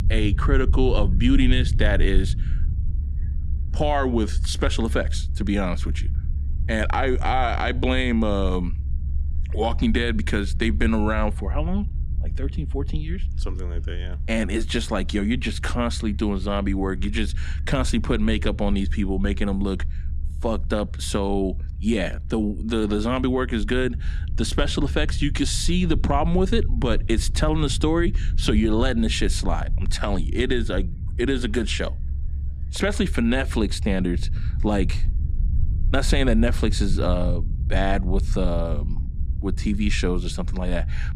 a critical of beautiness that is par with special effects to be honest with you. And I I, I blame um, Walking Dead because they've been around for how long? Like 13 14 years? Something like that, yeah. And it's just like yo you're just constantly doing zombie work. You're just constantly putting makeup on these people making them look fucked up. So, yeah, the the the zombie work is good. The special effects, you can see the problem with it, but it's telling the story, so you're letting the shit slide. I'm telling you, it is a it is a good show. Especially for Netflix standards, like not saying that Netflix is uh, bad with uh, with TV shows or something like that,